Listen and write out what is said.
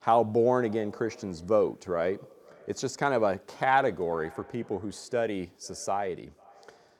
how born-again christians vote right it's just kind of a category for people who study society.